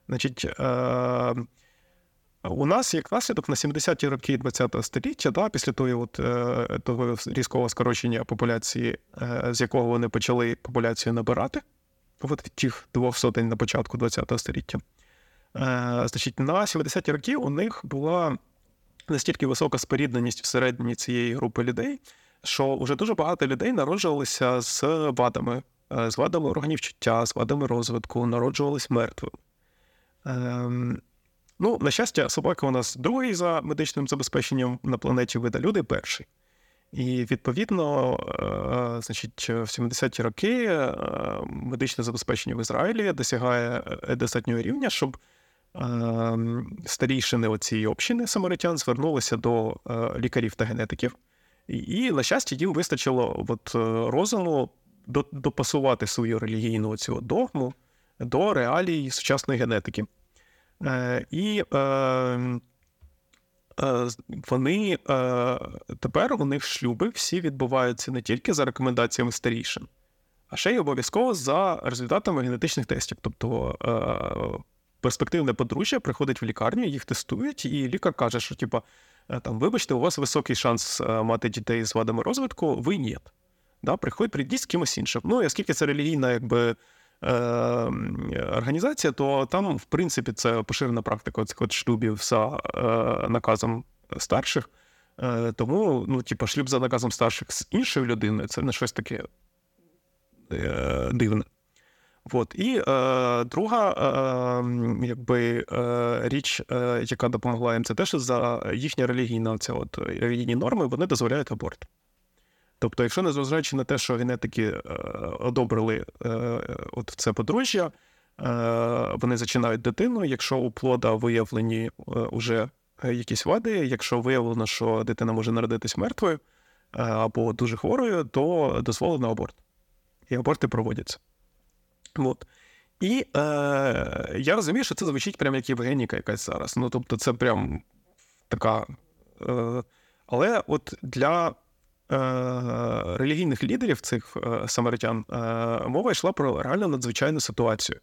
Значить, е, у нас як наслідок на 70-ті роки ХХ століття, да, після того, е, е, того, різкого скорочення популяції, е, з якого вони почали популяцію набирати, от тих двох сотень на початку ХХ століття. Значить, на 70-ті роки у них була настільки висока спорідненість всередині цієї групи людей, що вже дуже багато людей народжувалися з вадами, з вадами органів чуття, з вадами розвитку, народжувалися мертвими. Ну, на щастя, собака у нас другий за медичним забезпеченням на планеті вида, люди перший. І відповідно, значить, в 70-ті роки медичне забезпечення в Ізраїлі досягає достатнього рівня, щоб. Старішини, цієї общини Самаритян, звернулися до лікарів та генетиків. І, на щастя, їм вистачило розуму допасувати свою релігійну оцю, догму до реалій сучасної генетики. Mm. І, е, е, тепер у них шлюби всі відбуваються не тільки за рекомендаціями старішин, а ще й обов'язково за результатами генетичних тестів. Тобто, е, Перспективне подружжя приходить в лікарню, їх тестують, і лікар каже, що, типу, вибачте, у вас високий шанс мати дітей з вадами розвитку, ви Да? Приходь, прийдіть з кимось іншим. Ну, оскільки це релігійна організація, то там, в принципі, це поширена практика шлюбів за наказом старших. Тому ну, типу, шлюб за наказом старших з іншою людиною, це не щось таке дивне. От. і е, друга е, якби, е, річ, е, яка допомогла їм, це те, що за їхня релігійні норми вони дозволяють аборт. Тобто, якщо незважаючи на те, що вони такі одобрили е, от, це подружжя, е, вони зачинають дитину. Якщо у плода виявлені е, вже якісь вади, якщо виявлено, що дитина може народитись мертвою або дуже хворою, то дозволено аборт і аборти проводяться. От. І е, я розумію, що це звучить прямо як євгеніка якась зараз. Ну тобто, це прям така. Е, але от для е, релігійних лідерів цих е, самаритян, е, мова йшла про реально надзвичайну ситуацію.